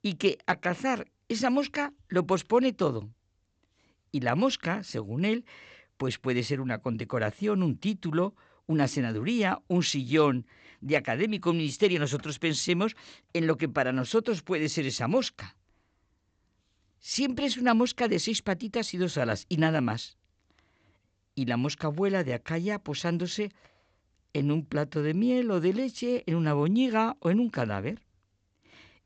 ...y que a cazar esa mosca lo pospone todo... ...y la mosca según él... Pues puede ser una condecoración, un título, una senaduría, un sillón de académico o ministerio. Nosotros pensemos en lo que para nosotros puede ser esa mosca. Siempre es una mosca de seis patitas y dos alas y nada más. Y la mosca vuela de acá ya posándose en un plato de miel o de leche, en una boñiga o en un cadáver.